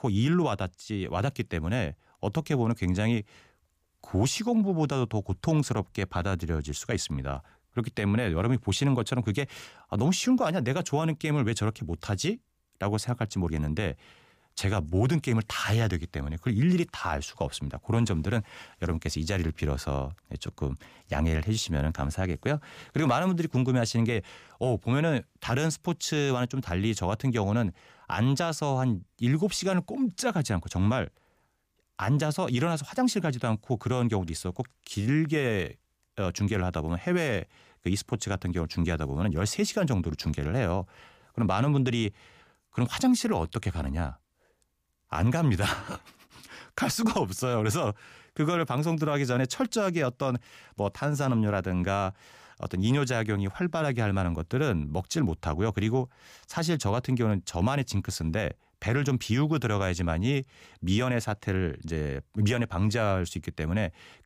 일로 와닿지 와닿기 때문에 어떻게 보면 굉장히 고시 공부보다도 더 고통스럽게 받아들여질 수가 있습니다 그렇기 때문에 여러분이 보시는 것처럼 그게 아 너무 쉬운 거 아니야 내가 좋아하는 게임을 왜 저렇게 못 하지라고 생각할지 모르겠는데 제가 모든 게임을 다 해야 되기 때문에 그 일일이 다할 수가 없습니다. 그런 점들은 여러분께서 이 자리를 빌어서 조금 양해를 해주시면 감사하겠고요. 그리고 많은 분들이 궁금해하시는 게, 오 어, 보면은 다른 스포츠와는 좀 달리 저 같은 경우는 앉아서 한7 시간을 꼼짝하지 않고 정말 앉아서 일어나서 화장실 가지도 않고 그런 경우도 있었고 길게 중계를 하다 보면 해외 이스포츠 그 같은 경우 중계하다 보면은 열세 시간 정도로 중계를 해요. 그럼 많은 분들이 그럼 화장실을 어떻게 가느냐? 안 갑니다. 갈 수가 없어요. 그래서 그거를 방송 들어가기 전에 철저하게 어떤 뭐 탄산음료라든가 어떤 이뇨작용이 활발하게 할만한 것들은 먹질 못하고요. 그리고 사실 저 같은 경우는 저만의 징크스인데 배를 좀 비우고 들어가야지만이 미연의 사태를 이제 미연에 방지할 수 있기 때문에